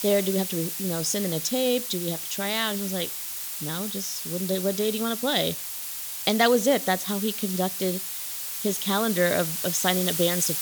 there do we have to you know send in a tape do we have to try out and he was like no just wouldn't what day do you want to play and that was it that's how he conducted his calendar of, of signing up bands to